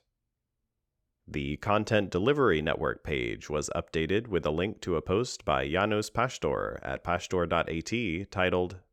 The content delivery network page was updated with a link to a post by Janos Pashtor at Pashtor.at titled